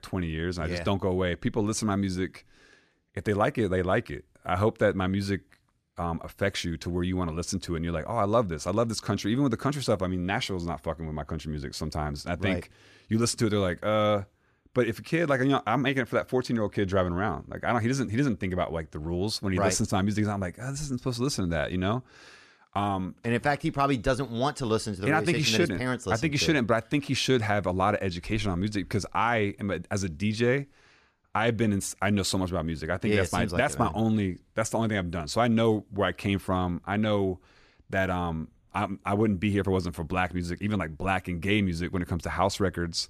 twenty years, and I yeah. just don't go away. People listen to my music. If they like it, they like it. I hope that my music um, affects you to where you want to listen to, it, and you're like, "Oh, I love this. I love this country." Even with the country stuff, I mean, Nashville's not fucking with my country music sometimes. I right. think you listen to it, they're like, "Uh," but if a kid like you know, I'm making it for that fourteen year old kid driving around, like I don't, he doesn't, he doesn't think about like the rules when he right. listens to my music. And I'm like, oh, this isn't supposed to listen to that, you know. Um, and in fact, he probably doesn't want to listen to the music. His parents listen. I think he, shouldn't. I think he to. shouldn't, but I think he should have a lot of education on music because I am a, as a DJ. I've been. In, I know so much about music. I think yeah, that's my, like that's it, my right? only. That's the only thing I've done. So I know where I came from. I know that um, I, I wouldn't be here if it wasn't for black music. Even like black and gay music. When it comes to house records,